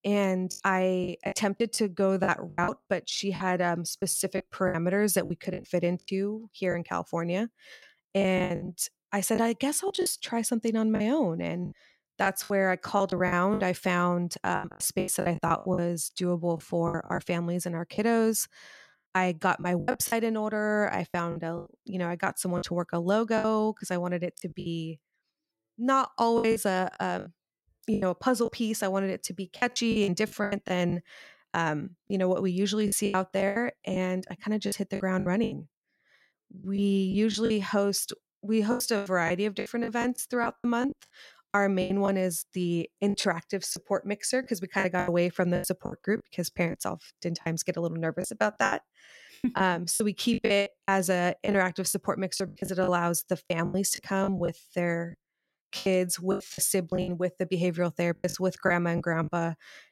and i attempted to go that route but she had um, specific parameters that we couldn't fit into here in california and i said i guess i'll just try something on my own and that's where i called around i found um, a space that i thought was doable for our families and our kiddos i got my website in order i found a you know i got someone to work a logo because i wanted it to be not always a, a you know, a puzzle piece. I wanted it to be catchy and different than, um, you know, what we usually see out there. And I kind of just hit the ground running. We usually host we host a variety of different events throughout the month. Our main one is the interactive support mixer because we kind of got away from the support group because parents oftentimes get a little nervous about that. um, so we keep it as a interactive support mixer because it allows the families to come with their kids with the sibling with the behavioral therapist with grandma and grandpa